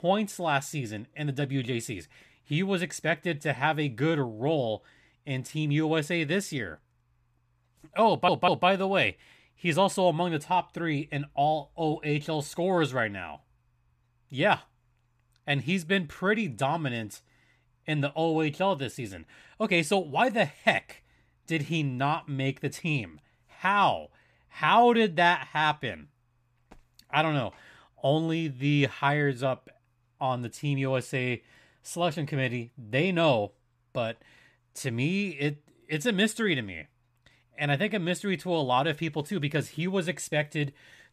last season in the WJCs. He was expected to have a good role in Team USA this year. Oh, by the way, he's also among the top three in all OHL scores right now. Yeah and he's been pretty dominant in the ohl this season okay so why the heck did he not make the team how how did that happen i don't know only the hires up on the team usa selection committee they know but to me it it's a mystery to me and i think a mystery to a lot of people too because he was expected